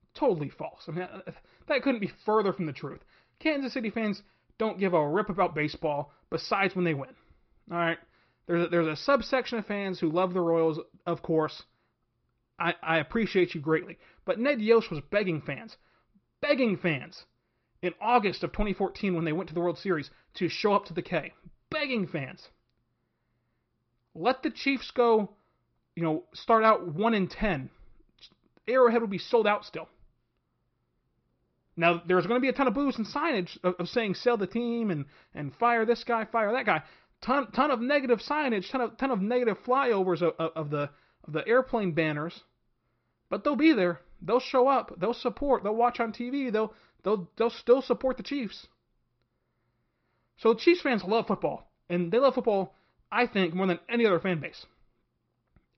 false I mean that couldn't be further from the truth Kansas City fans don't give a rip about baseball besides when they win all right there's a, there's a subsection of fans who love the Royals of course I, I appreciate you greatly but ned Yost was begging fans begging fans in august of 2014 when they went to the world series to show up to the k begging fans let the chiefs go you know start out one in ten arrowhead will be sold out still now there's going to be a ton of booze and signage of, of saying sell the team and and fire this guy fire that guy ton ton of negative signage ton of ton of negative flyovers of, of, of the the airplane banners, but they'll be there. They'll show up. They'll support. They'll watch on TV. They'll they'll they'll still support the Chiefs. So Chiefs fans love football, and they love football. I think more than any other fan base.